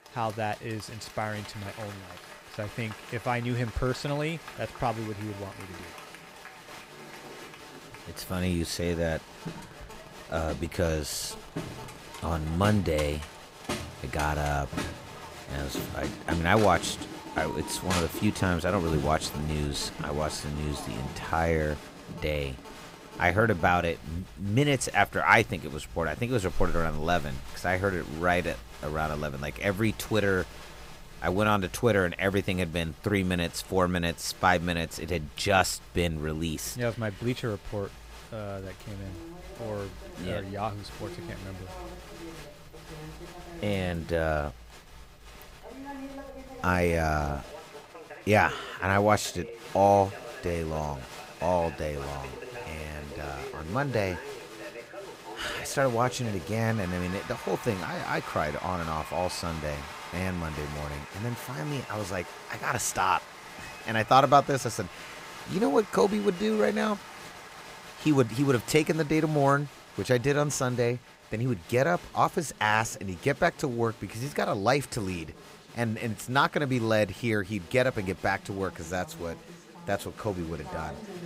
how that is inspiring to my own life, because I think if I knew him personally, that's probably what he would want me to do. It's funny you say that, uh, because on Monday I got up. A- and I, was, I, I mean I watched I, it's one of the few times I don't really watch the news I watched the news the entire day I heard about it m- minutes after I think it was reported I think it was reported around 11 because I heard it right at around 11 like every Twitter I went on to Twitter and everything had been three minutes four minutes five minutes it had just been released yeah it was my Bleacher Report uh, that came in or, or yeah. Yahoo Sports I can't remember and uh I, uh, yeah, and I watched it all day long, all day long. And uh, on Monday, I started watching it again. And I mean, it, the whole thing—I I cried on and off all Sunday and Monday morning. And then finally, I was like, "I gotta stop." And I thought about this. I said, "You know what Kobe would do right now? He would—he would have taken the day to mourn, which I did on Sunday. Then he would get up off his ass and he'd get back to work because he's got a life to lead." And, and it's not going to be led here. He'd get up and get back to work because that's what that's what Kobe would have done.